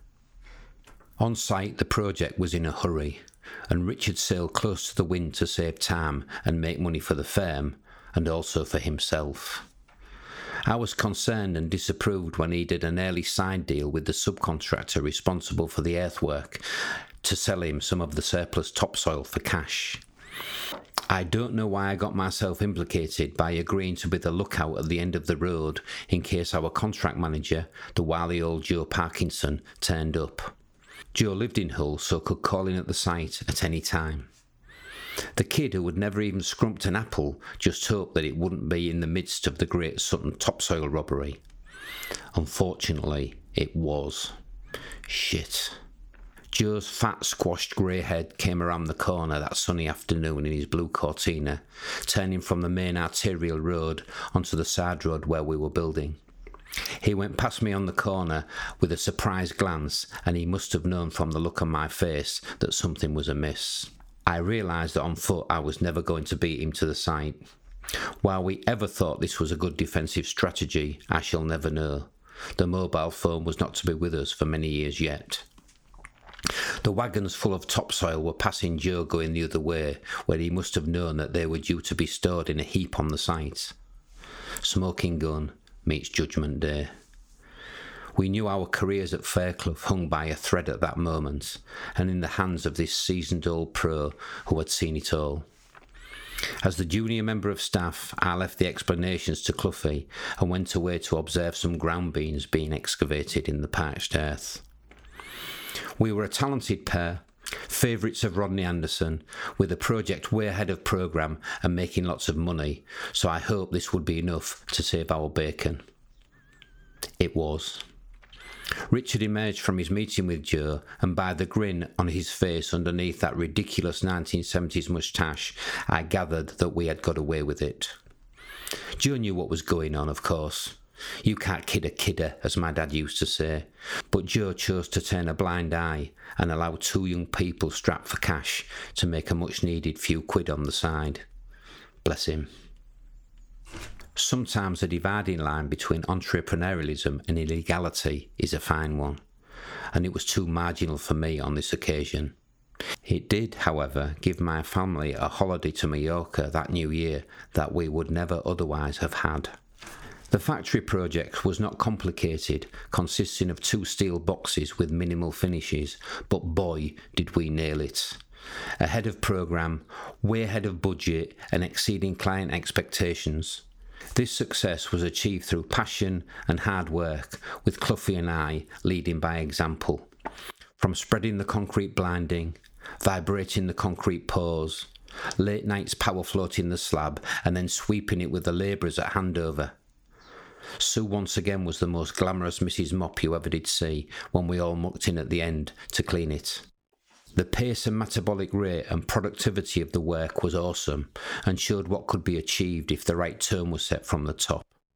On site, the project was in a hurry. And Richard sailed close to the wind to save time and make money for the firm, and also for himself. I was concerned and disapproved when he did an early side deal with the subcontractor responsible for the earthwork to sell him some of the surplus topsoil for cash. I don't know why I got myself implicated by agreeing to be the lookout at the end of the road in case our contract manager, the wily old Joe Parkinson, turned up. Joe lived in Hull, so could call in at the site at any time. The kid who had never even scrumped an apple just hoped that it wouldn't be in the midst of the great Sutton topsoil robbery. Unfortunately, it was. Shit. Joe's fat, squashed grey head came around the corner that sunny afternoon in his blue Cortina, turning from the main arterial road onto the side road where we were building. He went past me on the corner with a surprised glance. And he must have known from the look on my face that something was amiss. I realised that on foot I was never going to beat him to the site. While we ever thought this was a good defensive strategy, I shall never know. The mobile phone was not to be with us for many years yet. The wagons full of topsoil were passing Joe going the other way, where he must have known that they were due to be stored in a heap on the site. Smoking gun meets Judgment Day. We knew our careers at Fairclough hung by a thread at that moment, and in the hands of this seasoned old pro who had seen it all. As the junior member of staff, I left the explanations to Cluffy and went away to observe some ground beans being excavated in the parched earth. We were a talented pair, favourites of Rodney Anderson, with a project way ahead of programme and making lots of money, so I hoped this would be enough to save our bacon. It was. Richard emerged from his meeting with Joe, and by the grin on his face underneath that ridiculous 1970s moustache, I gathered that we had got away with it. Joe knew what was going on, of course. You can't kid a kidder, as my dad used to say. But Joe chose to turn a blind eye and allow two young people strapped for cash to make a much needed few quid on the side. Bless him. Sometimes a dividing line between entrepreneurialism and illegality is a fine one, and it was too marginal for me on this occasion. It did, however, give my family a holiday to Mallorca that new year that we would never otherwise have had. The factory project was not complicated, consisting of two steel boxes with minimal finishes, but boy, did we nail it. Ahead of programme, way ahead of budget, and exceeding client expectations. This success was achieved through passion and hard work, with Cluffy and I leading by example. From spreading the concrete blinding, vibrating the concrete pores, late nights power-floating the slab and then sweeping it with the labourers at handover. Sue once again was the most glamorous Mrs Mop you ever did see when we all mucked in at the end to clean it. The pace and metabolic rate and productivity of the work was awesome and showed what could be achieved if the right term was set from the top.